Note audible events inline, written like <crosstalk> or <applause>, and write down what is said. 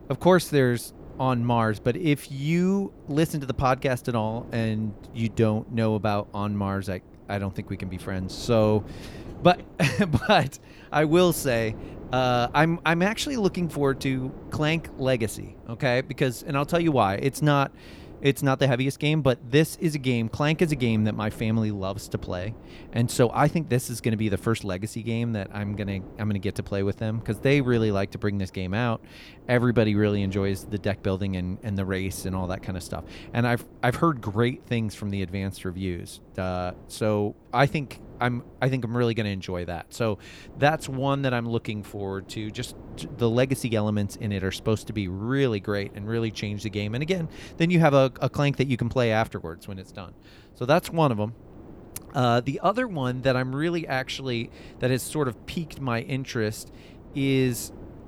of course, there's on Mars, but if you listen to the podcast at all and you don't know about on Mars, I I don't think we can be friends. So, but <laughs> but I will say, uh, I'm I'm actually looking forward to Clank Legacy. Okay, because and I'll tell you why it's not. It's not the heaviest game, but this is a game. Clank is a game that my family loves to play, and so I think this is going to be the first legacy game that I'm gonna I'm gonna to get to play with them because they really like to bring this game out. Everybody really enjoys the deck building and and the race and all that kind of stuff. And I've I've heard great things from the advanced reviews, uh, so I think. I'm, I think I'm really going to enjoy that. So that's one that I'm looking forward to. Just the legacy elements in it are supposed to be really great and really change the game. And again, then you have a, a clank that you can play afterwards when it's done. So that's one of them. Uh, the other one that I'm really actually, that has sort of piqued my interest is,